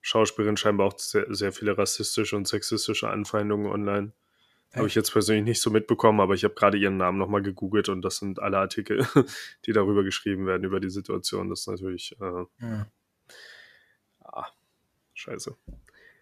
Schauspielerin scheinbar auch sehr, sehr viele rassistische und sexistische Anfeindungen online. Habe ich jetzt persönlich nicht so mitbekommen, aber ich habe gerade ihren Namen nochmal gegoogelt und das sind alle Artikel, die darüber geschrieben werden über die Situation. Das ist natürlich. Äh, ja. Ah, scheiße.